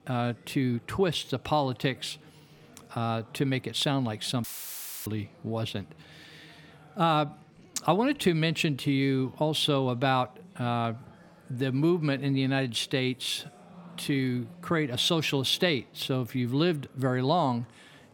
uh, to twist the politics uh, to make it sound like something really wasn 't. Uh, I wanted to mention to you also about uh, the movement in the United States to create a socialist state, so if you 've lived very long.